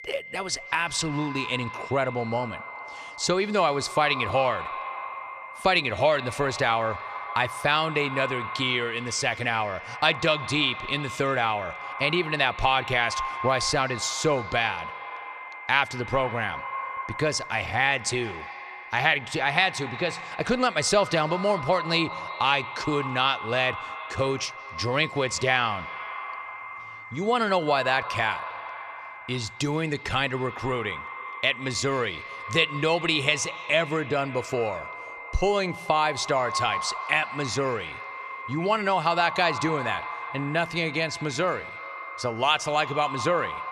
that was absolutely an incredible moment. So even though I was fighting it hard, fighting it hard in the first hour, I found another gear in the second hour. I dug deep in the third hour and even in that podcast where I sounded so bad after the program because I had to. I had to I had to because I couldn't let myself down, but more importantly, I could not let coach Drinkwitz down. You want to know why that cat is doing the kind of recruiting at Missouri that nobody has ever done before? Pulling five star types at Missouri. You want to know how that guy's doing that? And nothing against Missouri. There's a lot to like about Missouri,